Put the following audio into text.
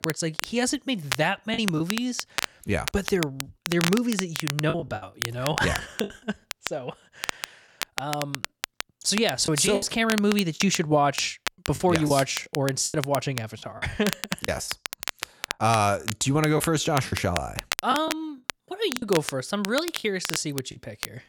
where it's like he hasn't made that many movies. Yeah, but they're they're movies that you know about, you know. Yeah. so, um, so yeah, so a so, James Cameron movie that you should watch before yes. you watch or instead of watching Avatar. yes. Uh, do you want to go first, Josh, or shall I? Um, why do you go first? I'm really curious to see what you pick here.